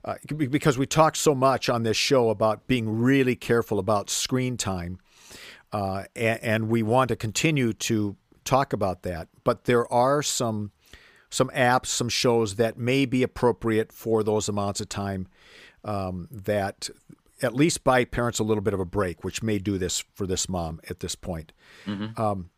because we talk so much on this show about being really careful about screen time, uh, and, and we want to continue to talk about that. But there are some some apps, some shows that may be appropriate for those amounts of time um, that. At least buy parents a little bit of a break, which may do this for this mom at this point. Mm-hmm.